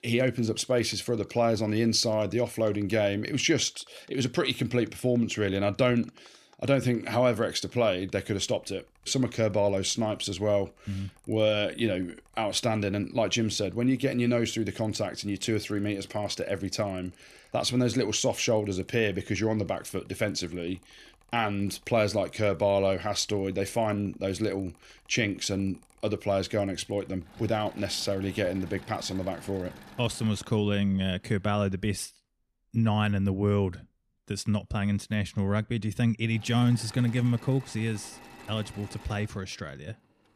he opens up spaces for other players on the inside the offloading game it was just it was a pretty complete performance really and i don't i don't think however extra played they could have stopped it some of kerbalo's snipes as well mm-hmm. were you know outstanding and like jim said when you're getting your nose through the contact and you're two or three metres past it every time that's when those little soft shoulders appear because you're on the back foot defensively and players like Kerbalo, Hastoy, they find those little chinks and other players go and exploit them without necessarily getting the big pats on the back for it. Austin was calling uh, Kerbalo the best nine in the world that's not playing international rugby. Do you think Eddie Jones is going to give him a call? Because he is eligible to play for Australia.